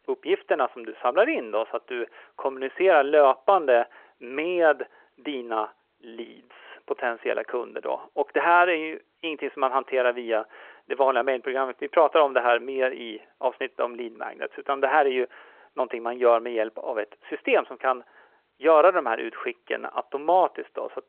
uppgifterna som du samlar in då, så att du kommunicerar löpande med dina leads, potentiella kunder då. Och det här är ju ingenting som man hanterar via det vanliga mejlprogrammet. Vi pratar om det här mer i avsnittet om lead Magnets, Utan det här är ju någonting man gör med hjälp av ett system som kan göra de här utskicken automatiskt. då Så